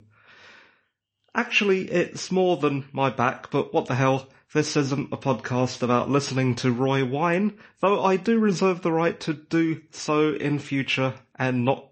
actually it's more than my back but what the hell this isn't a podcast about listening to roy wine though i do reserve the right to do so in future and not